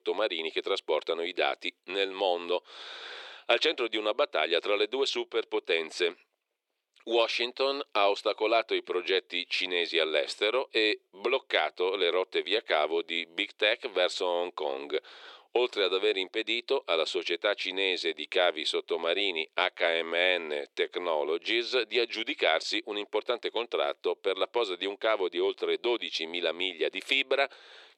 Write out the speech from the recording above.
che trasportano i dati nel mondo. Al centro di una battaglia tra le due superpotenze, Washington ha ostacolato i progetti cinesi all'estero e bloccato le rotte via cavo di Big Tech verso Hong Kong oltre ad aver impedito alla società cinese di cavi sottomarini HMN Technologies di aggiudicarsi un importante contratto per la posa di un cavo di oltre 12.000 miglia di fibra